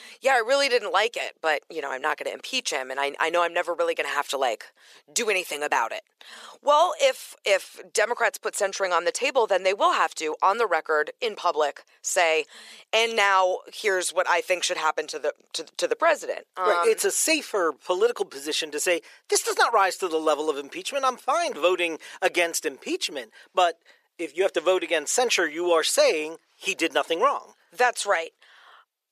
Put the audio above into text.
"Yeah, I really didn't like it," but you know, I'm not going to impeach him, and I, I know I'm never really going to have to like do anything about it. Well, if if Democrats put censoring on the table, then they will have to, on the record in public, say, "And now here's what I think should happen to the to, to the president." Um, well, it's a safer political position to say this does not rise to the level of impeachment. I'm fine voting against impeachment, but- but if you have to vote against censure, you are saying he did nothing wrong. That's right.